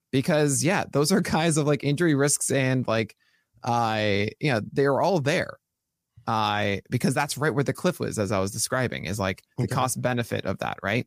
Because yeah, those are guys of like injury risks and like, uh, you know, they're all there. I uh, Because that's right where the cliff was, as I was describing, is like okay. the cost benefit of that, right?